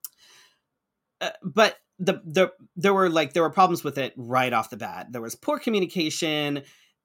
Uh, but the, the, there were like there were problems with it right off the bat there was poor communication